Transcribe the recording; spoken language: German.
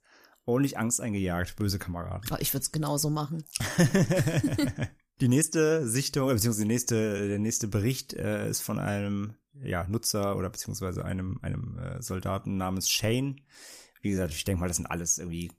ordentlich Angst eingejagt. Böse Kameraden. Ich würde es genauso machen. die nächste Sichtung, beziehungsweise die nächste, der nächste Bericht äh, ist von einem ja, Nutzer oder beziehungsweise einem, einem äh, Soldaten namens Shane. Wie gesagt, ich denke mal, das sind alles irgendwie